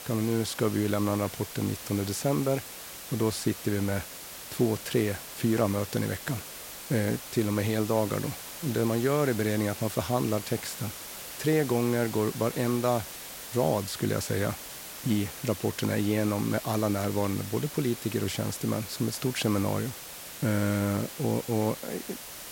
Och nu ska vi lämna en rapport den 19 december och då sitter vi med två, tre, fyra möten i veckan, eh, till och med heldagar. Då. Och det man gör i beredningen är att man förhandlar texten Tre gånger går varenda rad skulle jag säga, i rapporterna igenom med alla närvarande, både politiker och tjänstemän, som ett stort seminarium. Uh, och, och